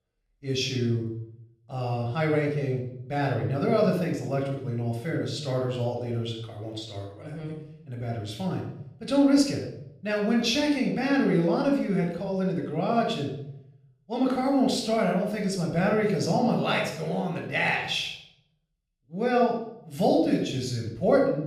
Issue, uh, high-ranking battery. Now there are other things electrically. In all fairness, starters, alternators, a car won't start or whatever, mm-hmm. and the battery's fine. But don't risk it. Now, when checking battery, a lot of you had called into the garage and, well, my car won't start. I don't think it's my battery because all my lights go on the dash. Well, voltage is important,